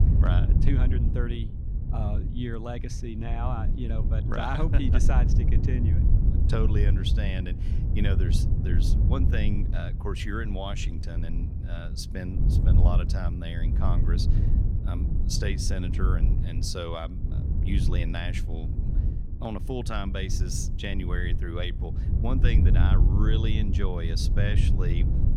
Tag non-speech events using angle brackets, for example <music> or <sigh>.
right? A 230 uh, year legacy now, I, you know, but right. <laughs> I hope he decides to continue it totally understand and you know there's there's one thing uh, of course you're in Washington and uh, spend spend a lot of time there in congress I'm a state senator and and so I'm usually in Nashville on a full-time basis January through April one thing that I really enjoy especially